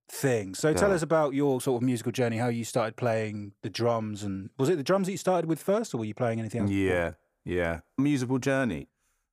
thing. So, uh, tell us about your sort of musical journey, how you started playing the drums. And was it the drums that you started with first, or were you playing anything else? Yeah, before? yeah. Musical journey.